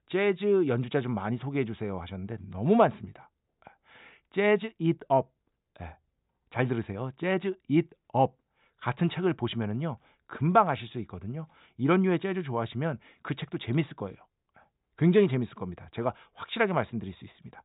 재즈 연주자 좀 많이 소개해 주세요 하셨는데 너무 많습니다. 재즈 Up. 잘 들으세요. 재즈, 잇, 업. 같은 책을 보시면은요. 금방 아실 수 있거든요. 이런 류의 재즈 좋아하시면 그 책도 재밌을 거예요. 굉장히 재밌을 겁니다. 제가 확실하게 말씀드릴 수 있습니다.